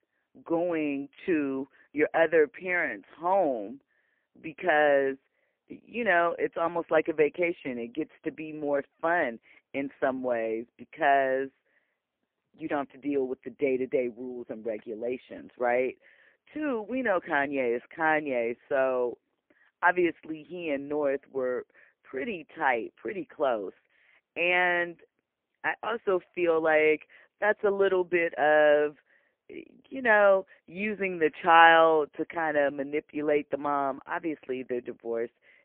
going to your other parents home because you know it's almost like a vacation it gets to be more fun in some ways because you don't have to deal with the day-to-day rules and regulations right two we know kanye is kanye so obviously he and north were Pretty tight, pretty close. And I also feel like that's a little bit of, you know, using the child to kind of manipulate the mom. Obviously, their divorce